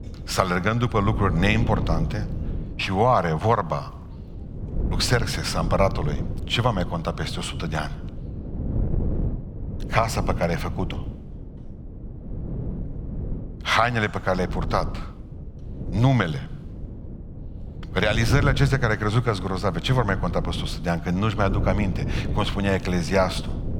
Să alergăm după lucruri neimportante și oare vorba Luxerxes, a împăratului, ce va mai conta peste 100 de ani? casa pe care ai făcut-o, hainele pe care le-ai purtat, numele, realizările acestea care ai crezut că sunt grozave, ce vor mai conta pe 100 de ani, când nu-și mai aduc aminte, cum spunea Ecleziastul,